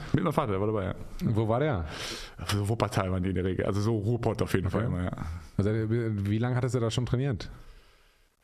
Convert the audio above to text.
Mit meinem Vater, der war dabei, ja. wo war der? So also Wuppertal waren die in der Regel. Also so Ruhrpott auf jeden okay. Fall immer, ja. Also, wie lange hattest du da schon trainiert?